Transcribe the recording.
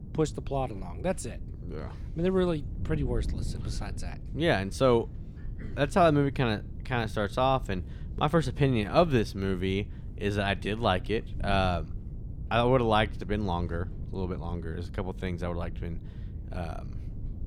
push the plot along. That's it, yeah, I mean they're really pretty worthless besides that, yeah, and so that's how the that movie kinda kind of starts off and my first opinion of this movie is that I did like it um uh, I would have liked it to been longer a little bit longer. there's a couple of things I would like to have been um